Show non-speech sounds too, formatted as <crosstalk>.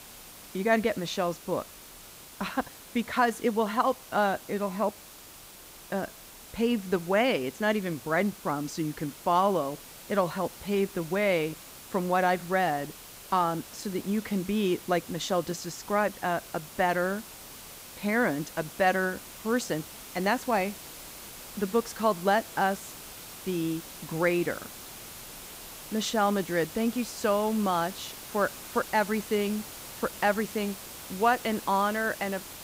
you got to get Michelle's book <laughs> because it will help. Uh, it'll help uh, pave the way. It's not even breadcrumbs, so you can follow. It'll help pave the way from what I've read, um, so that you can be like Michelle just described uh, a better parent, a better person. And that's why the book's called Let Us Be Greater. Michelle Madrid, thank you so much for, for everything, for everything. What an honor and a